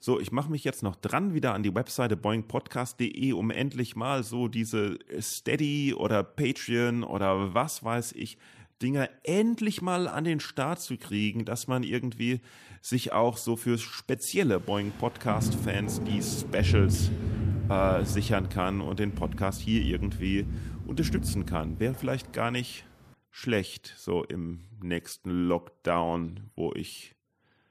So, ich mache mich jetzt noch dran wieder an die Webseite boingpodcast.de, um endlich mal so diese Steady oder Patreon oder was weiß ich. Dinger endlich mal an den Start zu kriegen, dass man irgendwie sich auch so für spezielle Boeing-Podcast-Fans die Specials äh, sichern kann und den Podcast hier irgendwie unterstützen kann. Wäre vielleicht gar nicht schlecht, so im nächsten Lockdown, wo ich